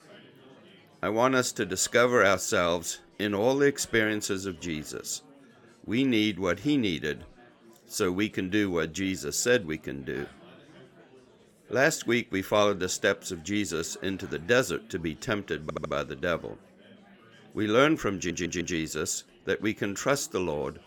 I want us to discover ourselves in all the experiences of Jesus. We need what He needed, so we can do what Jesus said we can do. Last week we followed the steps of Jesus into the desert to be tempted by the devil. We learn from Jesus that we can trust the Lord